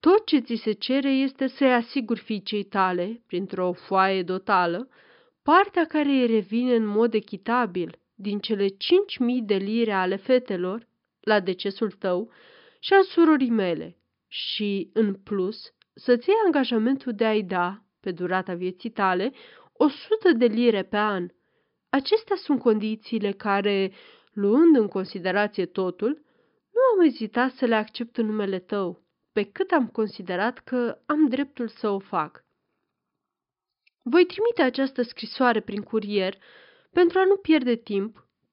Tot ce ți se cere este să-i asiguri fiicei tale, printr-o foaie dotală, partea care îi revine în mod echitabil. Din cele 5.000 de lire ale fetelor, la decesul tău și al surorii mele, și, în plus, să-ți iei angajamentul de a-i da, pe durata vieții tale, 100 de lire pe an. Acestea sunt condițiile care, luând în considerație totul, nu am ezitat să le accept în numele tău, pe cât am considerat că am dreptul să o fac. Voi trimite această scrisoare prin curier. Pentru a nu pierde timp